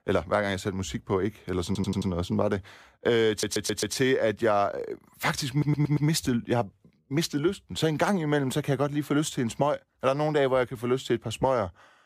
eller hver gang jeg satte musik på, ikke, eller sådan noget, sådan var det, øh, til at jeg faktisk mistede jeg har mistet lysten. Så en gang imellem, så kan jeg godt lige få lyst til en smøg, eller der er nogle dage, hvor jeg kan få lyst til et par smøger,